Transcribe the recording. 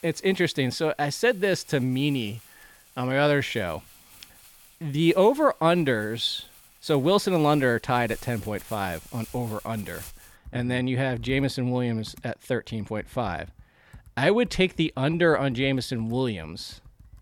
it's interesting. So I said this to Meany on my other show. The over unders, so Wilson and London are tied at 10.5 on over under. And then you have Jamison Williams at thirteen point five. I would take the under on Jamison Williams,